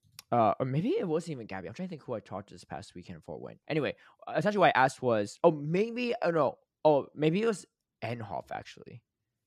or maybe it wasn't even Gabby. I'm trying to think who I talked to this past weekend for when Anyway, essentially what I asked was, oh, maybe I oh, know, oh, maybe it was Enhoff actually,